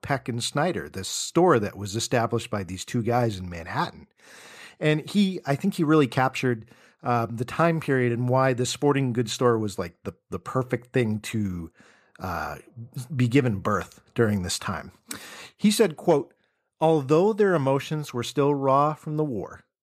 Peck and Snyder, this store that was established by these two guys in Manhattan. And he, I think he really captured uh, the time period and why the sporting goods store was like the, the perfect thing to uh, be given birth during this time. He said, quote, although their emotions were still raw from the war,